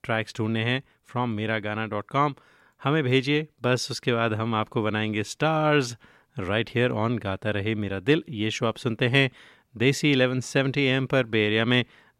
ढूंढने हैं फ्रॉम मेरा गाना डॉट कॉम हमें भेजिए बस उसके बाद हम आपको बनाएंगे स्टार्स राइट हेयर ऑन गाता रहे मेरा दिल ये शो आप सुनते हैं देसी इलेवन सेवेंटी एम पर बेरिया में